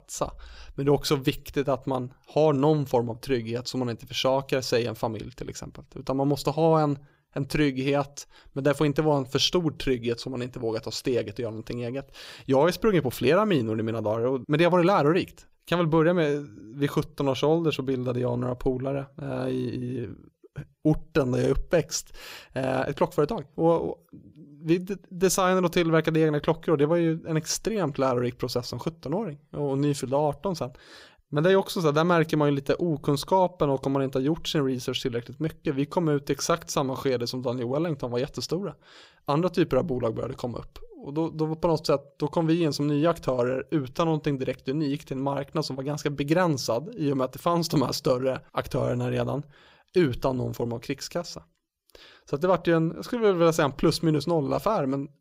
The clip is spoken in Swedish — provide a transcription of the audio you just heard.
Men det är också viktigt att man har någon form av trygghet så man inte försakar sig en familj till exempel. Utan man måste ha en, en trygghet, men det får inte vara en för stor trygghet så man inte vågar ta steget och göra någonting eget. Jag har ju sprungit på flera minor i mina dagar, och, men det har varit lärorikt. Jag kan väl börja med, vid 17 års ålder så bildade jag några polare äh, i, i orten där jag är uppväxt, ett klockföretag. Och, och vi designade och tillverkade egna klockor och det var ju en extremt lärorik process som 17-åring och nyfödd 18 sen. Men det är också så att där märker man ju lite okunskapen och om man inte har gjort sin research tillräckligt mycket. Vi kom ut i exakt samma skede som Daniel Wellington var jättestora. Andra typer av bolag började komma upp. Och då, då, på något sätt, då kom vi in som nya aktörer utan någonting direkt unikt i en marknad som var ganska begränsad i och med att det fanns de här större aktörerna redan utan någon form av krigskassa. Så att det var en, jag skulle vilja säga en plus minus noll affär, men